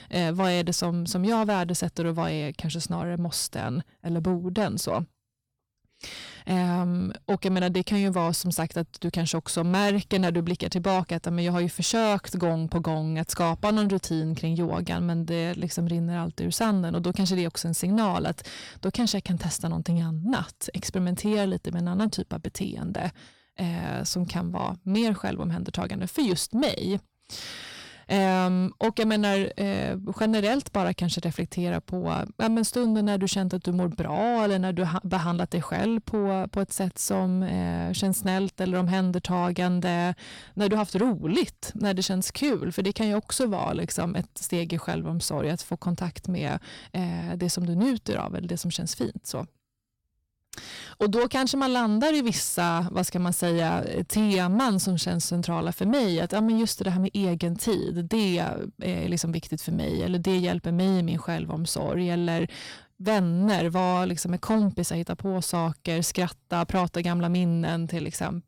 eh, vad är det som, som jag värdesätter och vad är kanske snarare måsten eller borden. Och jag menar det kan ju vara som sagt att du kanske också märker när du blickar tillbaka att jag har ju försökt gång på gång att skapa någon rutin kring yogan men det liksom rinner alltid ur sanden och då kanske det är också en signal att då kanske jag kan testa någonting annat, experimentera lite med en annan typ av beteende eh, som kan vara mer självomhändertagande för just mig. Och jag menar generellt bara kanske reflektera på ja men stunden när du känt att du mår bra eller när du behandlat dig själv på, på ett sätt som känns snällt eller omhändertagande. När du haft roligt, när det känns kul. För det kan ju också vara liksom ett steg i självomsorg att få kontakt med det som du njuter av eller det som känns fint. Så. Och Då kanske man landar i vissa vad ska man säga, teman som känns centrala för mig. Att, ja, men just det här med egen tid, det är liksom viktigt för mig. Eller Det hjälper mig i min självomsorg. Eller vänner, vara liksom med kompisar, hitta på saker, skratta, prata gamla minnen till